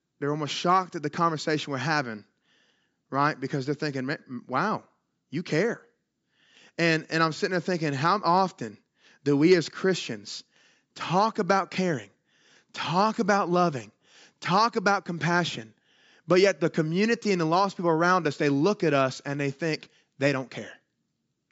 they're almost shocked at the conversation we're having, right? Because they're thinking, wow, you care. And, and I'm sitting there thinking, how often do we as Christians talk about caring, talk about loving, talk about compassion? but yet the community and the lost people around us they look at us and they think they don't care